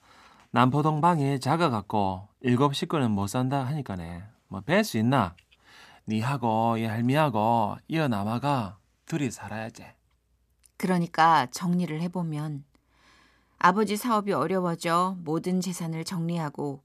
남포동 방에 자가 갖고 일곱 식구는 못 산다 하니까네. 뭐뺄수 있나? 니하고 이 할미하고 이어나아가 둘이 살아야지. 그러니까 정리를 해 보면 아버지 사업이 어려워져 모든 재산을 정리하고